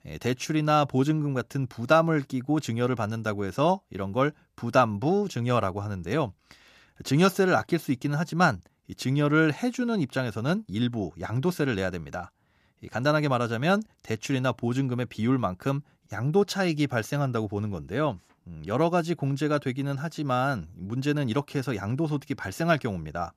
대출이나 보증금 같은 부담을 끼고 증여를 받는다고 해서 이런 걸 부담부 증여라고 하는데요. 증여세를 아낄 수 있기는 하지만 증여를 해주는 입장에서는 일부 양도세를 내야 됩니다. 간단하게 말하자면 대출이나 보증금의 비율만큼 양도차익이 발생한다고 보는 건데요. 여러 가지 공제가 되기는 하지만 문제는 이렇게 해서 양도소득이 발생할 경우입니다.